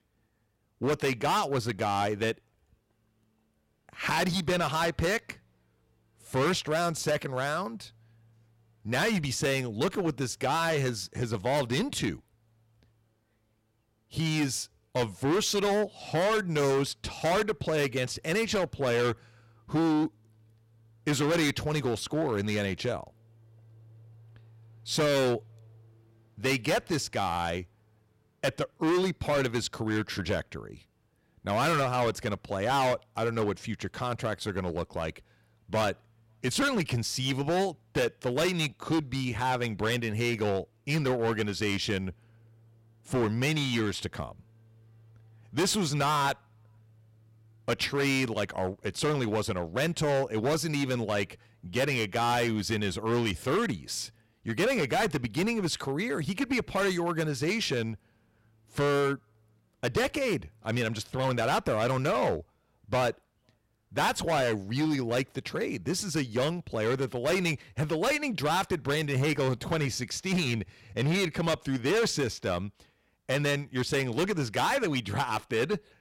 what they got was a guy that had he been a high pick, first round, second round, now you'd be saying, look at what this guy has has evolved into. He's a versatile, hard nosed, hard to play against NHL player who is already a twenty goal scorer in the NHL. So they get this guy at the early part of his career trajectory. Now, I don't know how it's going to play out. I don't know what future contracts are going to look like, but it's certainly conceivable that the Lightning could be having Brandon Hagel in their organization for many years to come. This was not a trade like a, it certainly wasn't a rental. It wasn't even like getting a guy who's in his early 30s. You're getting a guy at the beginning of his career. He could be a part of your organization for a decade. I mean, I'm just throwing that out there. I don't know. But that's why I really like the trade. This is a young player that the Lightning had the Lightning drafted Brandon Hagel in 2016 and he had come up through their system and then you're saying, "Look at this guy that we drafted."